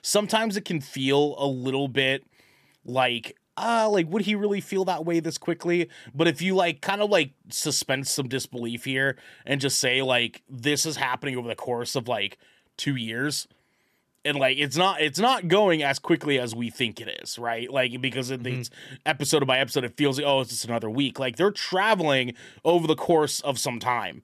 Sometimes it can feel a little bit like ah uh, like would he really feel that way this quickly? But if you like kind of like suspense some disbelief here and just say like this is happening over the course of like two years. And like it's not, it's not going as quickly as we think it is, right? Like because mm-hmm. in these episode by episode, it feels like oh, it's just another week. Like they're traveling over the course of some time.